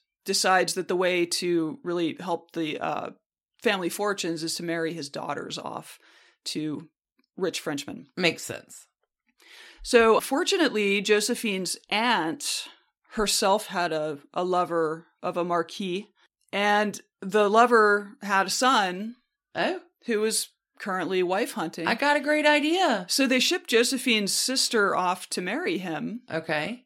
decides that the way to really help the uh, family fortunes is to marry his daughters off to rich Frenchmen. Makes sense. So fortunately, Josephine's aunt herself had a, a lover of a marquis. And the lover had a son. Oh. Who is currently wife hunting. I got a great idea. So they ship Josephine's sister off to marry him. Okay.